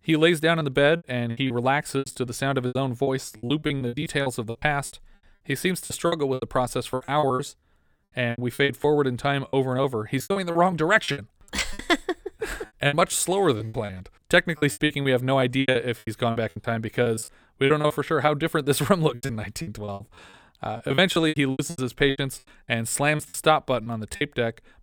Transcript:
he lays down in the bed and he relaxes to the sound of his own voice looping the details of the past he seems to struggle with the process for hours and we fade forward in time over and over he's going the wrong direction and much slower than planned technically speaking we have no idea if he's gone back in time because we don't know for sure how different this room looked in nineteen twelve. Uh, eventually, he loses his patience and slams the stop button on the tape deck